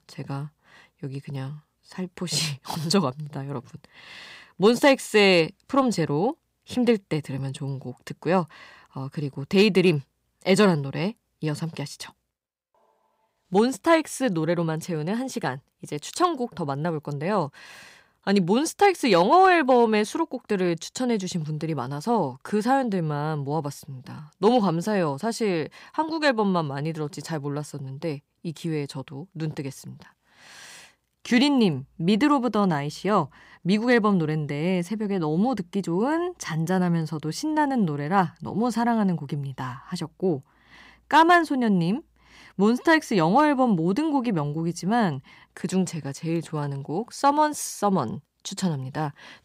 제가 여기 그냥 살포시 얹어갑니다, 여러분. 몬스타엑스의 프롬 제로 힘들 때 들으면 좋은 곡 듣고요. 어, 그리고 데이드림, 애절한 노래 이어서 함께 하시죠. 몬스타엑스 노래로만 채우는 한 시간 이제 추천곡 더 만나볼 건데요 아니 몬스타엑스 영어 앨범의 수록곡들을 추천해 주신 분들이 많아서 그 사연들만 모아봤습니다 너무 감사해요 사실 한국 앨범만 많이 들었지 잘 몰랐었는데 이 기회에 저도 눈뜨겠습니다 규린님 미드로브 더나이이요 미국 앨범 노래인데 새벽에 너무 듣기 좋은 잔잔하면서도 신나는 노래라 너무 사랑하는 곡입니다 하셨고 까만소녀님 몬스타엑스 영어 앨범 모든 곡이 명곡이지만 그중 제가 제일 좋아하는 곡 서먼스 서먼 추천합니다.